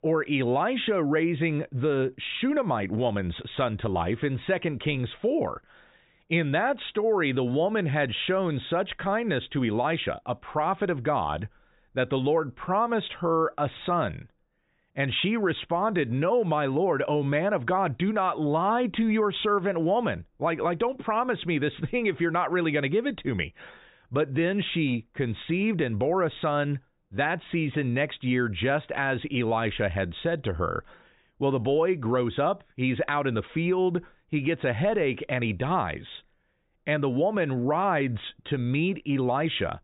or Elisha raising the Shunammite woman's son to life in 2 Kings 4. In that story, the woman had shown such kindness to Elisha, a prophet of God, that the Lord promised her a son. And she responded, No, my lord, O man of God, do not lie to your servant woman. Like, like, don't promise me this thing if you're not really going to give it to me. But then she conceived and bore a son that season, next year, just as Elisha had said to her. Well, the boy grows up, he's out in the field, he gets a headache, and he dies. And the woman rides to meet Elisha,